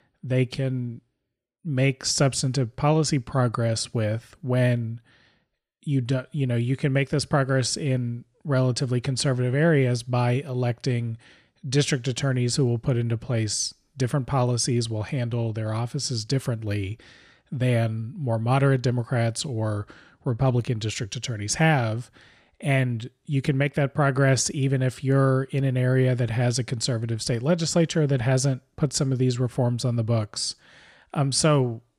they can make substantive policy progress with when you do, you know you can make this progress in relatively conservative areas by electing district attorneys who will put into place Different policies will handle their offices differently than more moderate Democrats or Republican district attorneys have, and you can make that progress even if you're in an area that has a conservative state legislature that hasn't put some of these reforms on the books. Um, so,